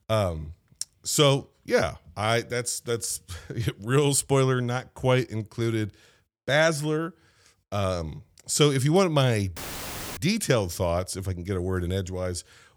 so yeah I that's that's real spoiler not quite included bazler um, so if you want my detailed thoughts if i can get a word in edgewise